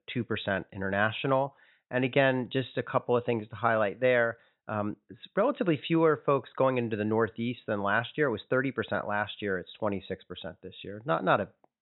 2% international and again just a couple of things to highlight there um, it's relatively fewer folks going into the northeast than last year. It was 30% last year, it's 26% this year. Not not a